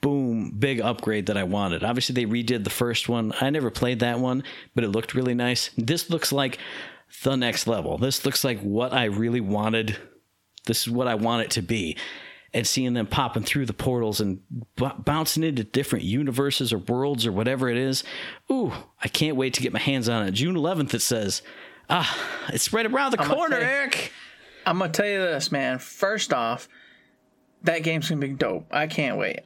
boom big upgrade that I wanted. Obviously, they redid the first one. I never played that one, but it looked really nice. This looks like the next level. This looks like what I really wanted. This is what I want it to be. And seeing them popping through the portals and b- bouncing into different universes or worlds or whatever it is, ooh, I can't wait to get my hands on it. June eleventh, it says. Ah, it's right around the oh corner, Eric. I'm going to tell you this, man. First off, that game's going to be dope. I can't